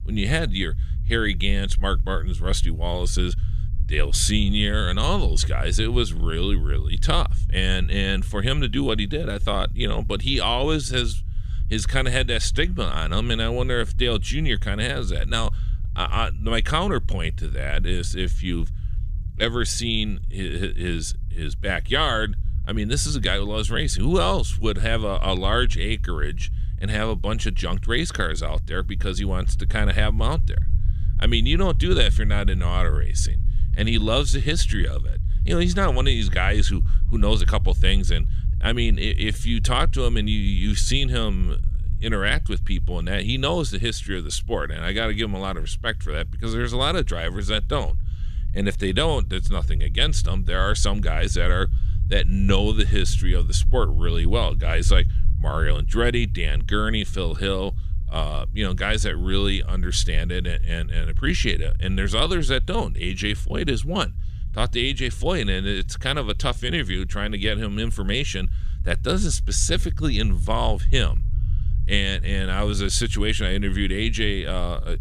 when you had your Harry Gantz, Mark Martins, Rusty Wallace's, Dale Sr. and all those guys, it was really, really tough. And and for him to do what he did, I thought, you know, but he always has kind of had that stigma on him, and I wonder if Dale Jr. kind of has that. Now, uh, I, my counterpoint to that is, if you've ever seen his, his his backyard, I mean, this is a guy who loves racing. Who else would have a, a large acreage and have a bunch of junked race cars out there because he wants to kind of have them out there? I mean, you don't do that if you're not in auto racing. And he loves the history of it. You know, he's not one of these guys who who knows a couple things and. I mean, if you talk to him and you, you've seen him interact with people and that he knows the history of the sport, and I got to give him a lot of respect for that because there's a lot of drivers that don't. And if they don't, there's nothing against them. There are some guys that are that know the history of the sport really well. Guys like Mario Andretti, Dan Gurney, Phil Hill, uh, you know guys that really understand it and, and, and appreciate it. And there's others that don't. AJ Floyd is one. Talked to AJ Foyt, and it's kind of a tough interview trying to get him information that doesn't specifically involve him. And and I was a situation I interviewed AJ uh, a,